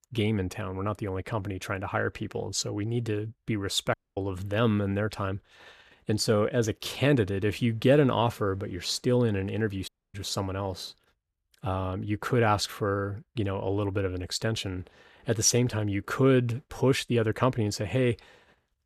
game in town. We're not the only company trying to hire people. And so we need to be respectful of them and their time. And so, as a candidate, if you get an offer but you're still in an interview stage with someone else, um, you could ask for you know a little bit of an extension. At the same time, you could push the other company and say, "Hey,